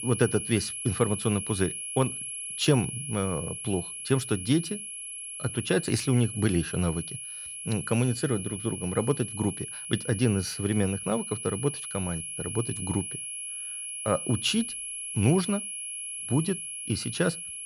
вот этот весь информационный пузырь, он чем э, плох? Тем, что дети отучается, если у них были еще навыки. Коммуницировать друг с другом, работать в группе. Ведь один из современных навыков ⁇ это работать в команде, это работать в группе. А учить нужно, будет и сейчас,